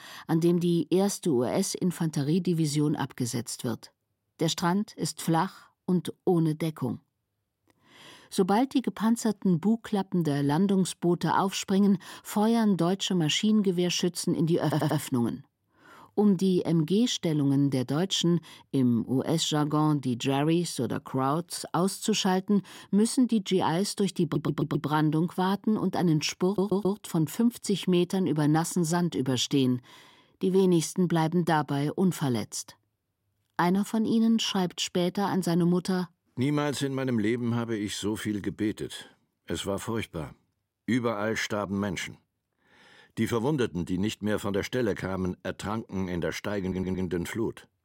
an dem die erste US Infanteriedivision abgesetzt wird. Der Strand ist flach und ohne Deckung. Sobald die gepanzerten Bugklappen der Landungsboote aufspringen, feuern deutsche Maschinengewehrschützen in die Öffnungen. Um die MG-Stellungen der Deutschen, im US-Jargon die Jerrys oder Crowds, auszuschalten, müssen die GIs durch die Brandung warten und einen Spurt von 50 Metern über nassen Sand überstehen. Die wenigsten bleiben dabei unverletzt. Einer von ihnen schreibt später an seine Mutter, »Niemals in meinem Leben habe ich so viel gebetet«, es war furchtbar. Überall starben Menschen. Die Verwundeten, die nicht mehr von der Stelle kamen, ertranken in der steigenden Flut.